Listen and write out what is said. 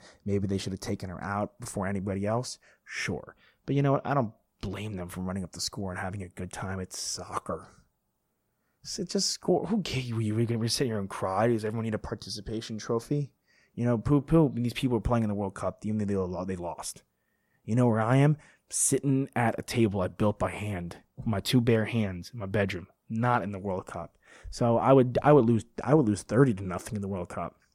Maybe they should have taken her out before anybody else. Sure, but you know what? I don't blame them for running up the score and having a good time. It's soccer. So just score. Who gave you? We're gonna sit here and cry? Does everyone need a participation trophy? you know, poop, poop, these people are playing in the world cup. Even they lost. you know where i am? sitting at a table i built by hand, with my two bare hands, in my bedroom, not in the world cup. so I would, I, would lose, I would lose 30 to nothing in the world cup.